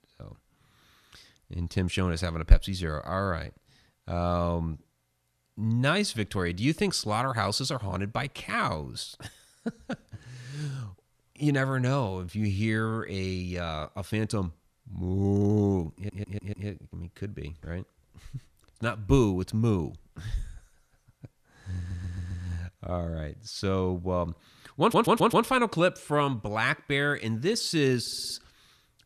So, and Tim showing us having a Pepsi Zero. All right, um, nice Victoria. Do you think slaughterhouses are haunted by cows? you never know if you hear a uh, a phantom moo. Yeah, it could be right. it's not boo. It's moo. All right. So um, one final clip from Black Bear, and this is.